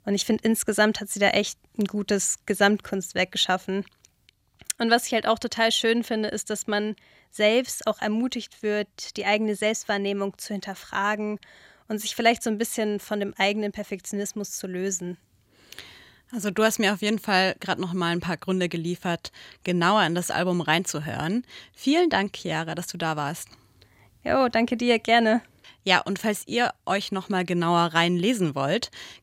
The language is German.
Und ich finde insgesamt hat sie da echt ein gutes Gesamtkunstwerk geschaffen. Und was ich halt auch total schön finde, ist, dass man selbst auch ermutigt wird, die eigene Selbstwahrnehmung zu hinterfragen und sich vielleicht so ein bisschen von dem eigenen Perfektionismus zu lösen. Also, du hast mir auf jeden Fall gerade noch mal ein paar Gründe geliefert, genauer in das Album reinzuhören. Vielen Dank, Chiara, dass du da warst. Jo, danke dir gerne. Ja, und falls ihr euch noch mal genauer reinlesen wollt,